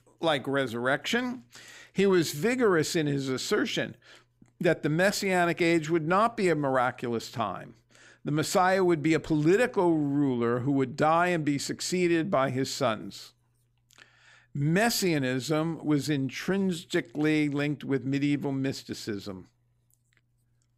like resurrection. He was vigorous in his assertion that the Messianic Age would not be a miraculous time. The Messiah would be a political ruler who would die and be succeeded by his sons. Messianism was intrinsically linked with medieval mysticism.